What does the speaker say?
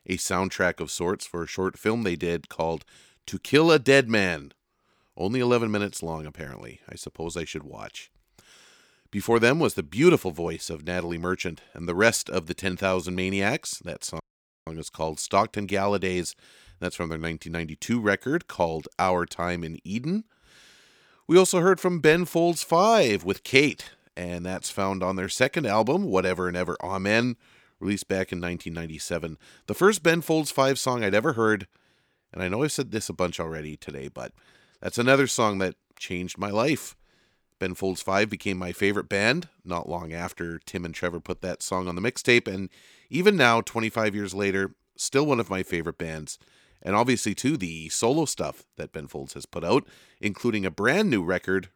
a soundtrack of sorts for a short film they did called to kill a dead man only eleven minutes long apparently i suppose i should watch. Before them was the beautiful voice of Natalie Merchant and the rest of the 10,000 Maniacs. That song is called Stockton Galladays. That's from their 1992 record called Our Time in Eden. We also heard from Ben Folds 5 with Kate, and that's found on their second album, Whatever and Ever, Amen, released back in 1997. The first Ben Folds 5 song I'd ever heard. And I know I've said this a bunch already today, but that's another song that changed my life. Ben Folds 5 became my favorite band not long after Tim and Trevor put that song on the mixtape. And even now, 25 years later, still one of my favorite bands. And obviously, too, the solo stuff that Ben Folds has put out, including a brand new record